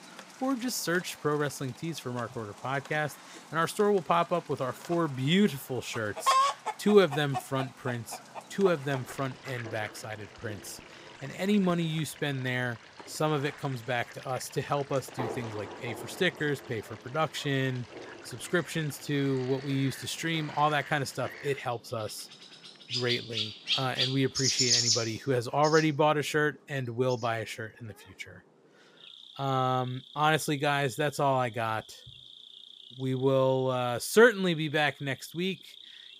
or just search pro wrestling teas for mark order podcast, and our store will pop up with our four beautiful shirts. Two of them front prints, two of them front and backsided prints. And any money you spend there. Some of it comes back to us to help us do things like pay for stickers, pay for production, subscriptions to what we use to stream, all that kind of stuff. It helps us greatly, uh, and we appreciate anybody who has already bought a shirt and will buy a shirt in the future. Um, honestly, guys, that's all I got. We will uh, certainly be back next week,